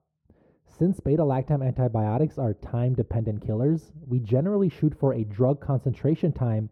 Since beta-lactam antibiotics are time-dependent killers, we generally shoot for a drug concentration time